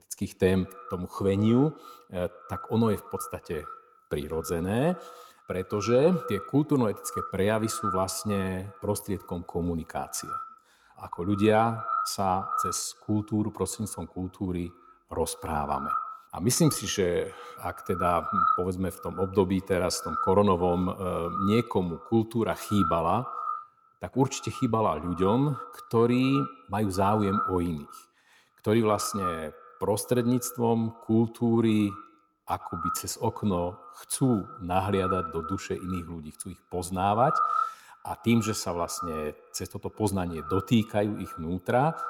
tém k tomu chveniu, tak ono je v podstate prirodzené, pretože tie kultúrno-etické prejavy sú vlastne prostriedkom komunikácie. Ako ľudia sa cez kultúru, prostredníctvom kultúry rozprávame. A myslím si, že ak teda povedzme v tom období teraz, v tom koronovom, niekomu kultúra chýbala, tak určite chýbala ľuďom, ktorí majú záujem o iných. Ktorí vlastne prostredníctvom kultúry, akoby cez okno, chcú nahliadať do duše iných ľudí, chcú ich poznávať a tým, že sa vlastne cez toto poznanie dotýkajú ich vnútra,